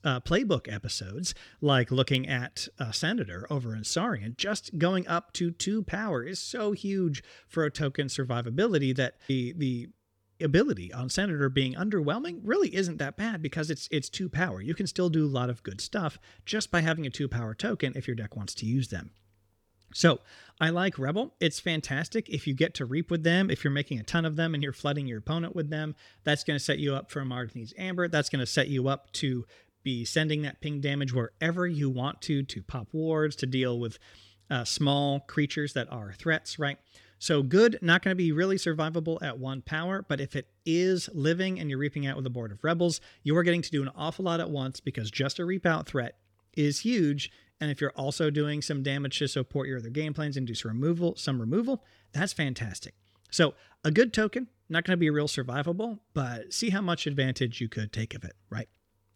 uh, playbook episodes, like looking at a Senator over in Saurian. Just going up to two power is so huge for a token survivability that the the ability on Senator being underwhelming really isn't that bad because it's it's two power. You can still do a lot of good stuff just by having a two power token if your deck wants to use them. So, I like Rebel. It's fantastic if you get to reap with them. If you're making a ton of them and you're flooding your opponent with them, that's gonna set you up for a Mardinese Amber. That's gonna set you up to be sending that ping damage wherever you want to, to pop wards, to deal with uh, small creatures that are threats, right? So, good, not gonna be really survivable at one power, but if it is living and you're reaping out with a board of Rebels, you are getting to do an awful lot at once because just a reap out threat is huge. And if you're also doing some damage to support your other game plans, induce removal, some removal, that's fantastic. So a good token, not going to be a real survivable, but see how much advantage you could take of it. Right.